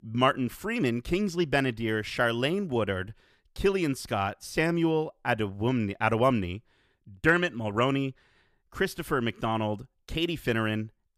Martin Freeman, Kingsley Benedier, Charlene Woodard, Killian Scott, Samuel Adwom Dermot Mulroney, Christopher McDonald, Katie Finnerin,